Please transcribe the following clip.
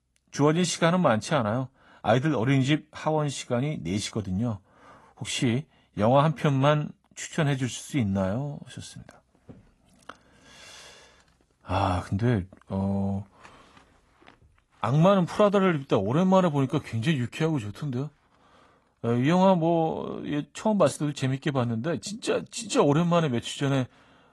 주어진 시간은 많지 않아요. 아이들 어린이집 하원 시간이 4시거든요. 혹시 영화 한 편만 추천해 주실 수 있나요? 하셨습니다. 아, 근데, 어, 악마는 프라다를 입다 오랜만에 보니까 굉장히 유쾌하고 좋던데요. 이 영화 뭐, 처음 봤을 때도 재밌게 봤는데, 진짜, 진짜 오랜만에 며칠 전에,